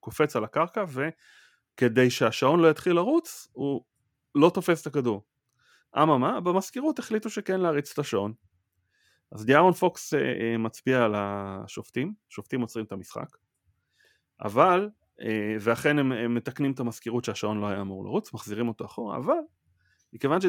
קופץ על הקרקע וכדי שהשעון לא יתחיל לרוץ הוא לא תופס את הכדור. אממה, במזכירות החליטו שכן להריץ את השעון. אז דיארון פוקס מצביע על השופטים, שופטים עוצרים את המשחק, אבל, ואכן הם מתקנים את המזכירות שהשעון לא היה אמור לרוץ, מחזירים אותו אחורה, אבל מכיוון